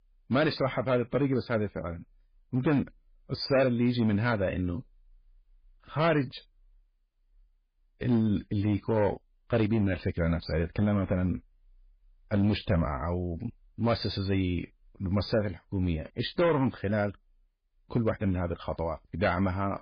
ما نشرحها بهذه الطريقه بس هذا فعلا ممكن السؤال اللي يجي من هذا انه خارج اللي يكون قريبين من الفكره نفسها اذا إيه تكلمنا مثلا المجتمع او مؤسسه زي المؤسسات الحكوميه ايش دورهم خلال كل واحده من هذه الخطوات في دعمها